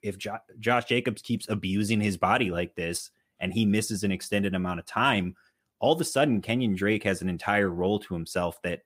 if jo- Josh Jacobs keeps abusing his body like this and he misses an extended amount of time all of a sudden Kenyon Drake has an entire role to himself that